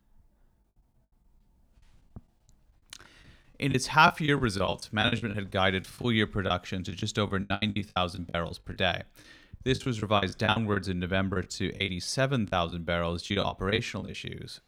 In its half year results, management had guided full year production to just over 90,000 barrels per day. This was revised downwards in November to 87,000 barrels due to operational issues.